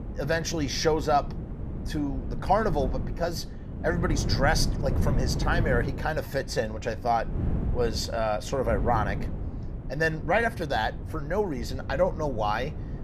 eventually shows up to the carnival, but because. Everybody's dressed, like, from his time era. He kind of fits in, which I thought was uh, sort of ironic. And then right after that, for no reason, I don't know why,